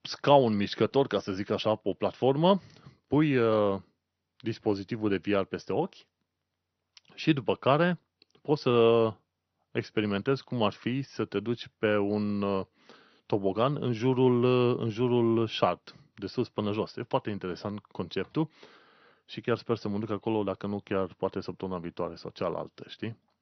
Scaun mișcător, ca să zic așa, pe o platformă, pui uh, dispozitivul de VR peste ochi, și după care poți să experimentezi cum ar fi să te duci pe un uh, tobogan în jurul, uh, în jurul șart, de sus până jos. E foarte interesant conceptul, și chiar sper să mă duc acolo, dacă nu chiar poate săptămâna viitoare sau cealaltă, știi.